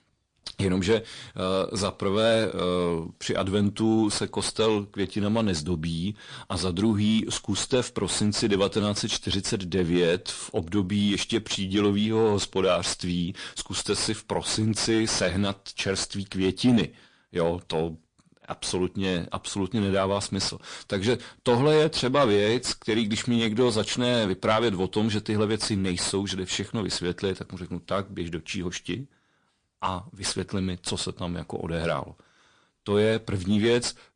Jenomže uh, za prvé, uh, při Adventu se kostel květinama nezdobí, a za druhý, zkuste v prosinci 1949 v období ještě přídělového hospodářství, zkuste si v prosinci sehnat čerství květiny. Jo, to absolutně, absolutně nedává smysl. Takže tohle je třeba věc, který když mi někdo začne vyprávět o tom, že tyhle věci nejsou, že jde všechno vysvětlit, tak mu řeknu tak, běž do číhošti a vysvětli mi, co se tam jako odehrálo. To je první věc.